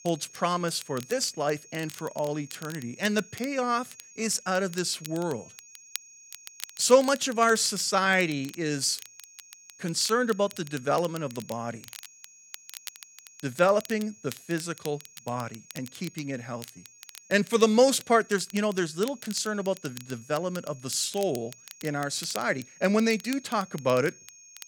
holds promise for this life and for all eternity and the payoff is out of this world so much of our society is concerned about the development of the body developing the physical body and keeping it healthy and for the most part there's you know there's little concern about the development of the soul in our society and when they do talk about it